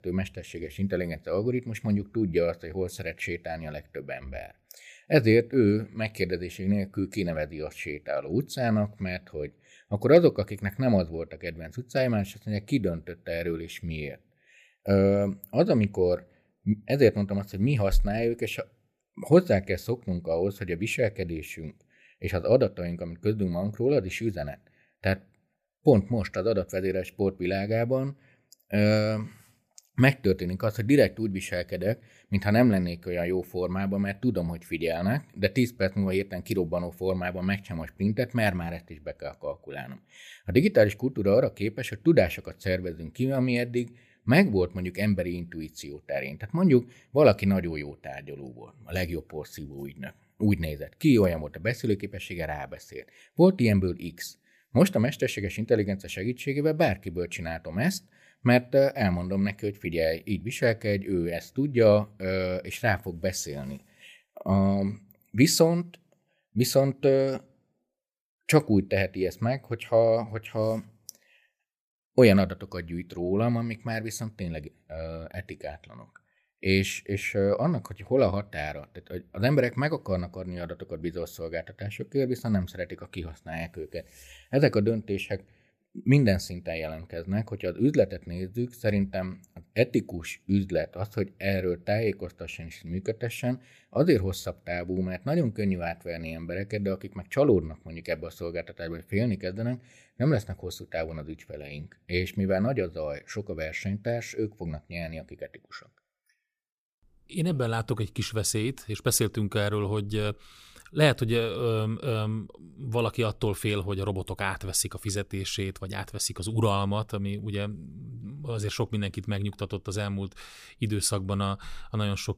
mesterséges intelligencia algoritmus mondjuk tudja azt, hogy hol szeret sétálni a legtöbb ember. Ezért ő megkérdezésé nélkül kinevezi a sétáló utcának, mert hogy akkor azok, akiknek nem az volt a kedvenc utcáim, és azt mondja, ki döntötte erről is miért. Ö, az, amikor ezért mondtam azt, hogy mi használjuk, és hozzá kell szoknunk ahhoz, hogy a viselkedésünk és az adataink, amit közünk van róla, az is üzenet. Tehát pont most az adatvezérel sportvilágában ö, megtörténik az, hogy direkt úgy viselkedek, mintha nem lennék olyan jó formában, mert tudom, hogy figyelnek, de tíz perc múlva éppen kirobbanó formában megcsomosítom a printet, mert már ezt is be kell kalkulálnom. A digitális kultúra arra képes, hogy tudásokat szervezünk ki, ami eddig meg volt mondjuk emberi intuíció terén. Tehát mondjuk valaki nagyon jó tárgyaló volt, a legjobb porszívó úgy, úgy nézett ki, olyan volt a beszélőképessége, rábeszélt. Volt ilyenből X. Most a mesterséges intelligencia segítségével bárkiből csináltam ezt, mert elmondom neki, hogy figyelj, így viselkedj, ő ezt tudja, és rá fog beszélni. Viszont, viszont csak úgy teheti ezt meg, hogyha, hogyha olyan adatokat gyűjt rólam, amik már viszont tényleg uh, etikátlanok. És, és uh, annak, hogy hol a határa, Tehát az emberek meg akarnak adni adatokat bizonyos szolgáltatásokért, viszont nem szeretik, a kihasználják őket. Ezek a döntések minden szinten jelentkeznek, hogyha az üzletet nézzük, szerintem az etikus üzlet, az, hogy erről tájékoztasson és működtessen, azért hosszabb távú, mert nagyon könnyű átverni embereket, de akik meg csalódnak mondjuk ebből a szolgáltatásból, félni kezdenek, nem lesznek hosszú távon az ügyfeleink. És mivel nagy a zaj, sok a versenytárs, ők fognak nyelni, akik etikusak. Én ebben látok egy kis veszélyt, és beszéltünk erről, hogy... Lehet, hogy valaki attól fél, hogy a robotok átveszik a fizetését, vagy átveszik az uralmat, ami ugye azért sok mindenkit megnyugtatott az elmúlt időszakban a, a nagyon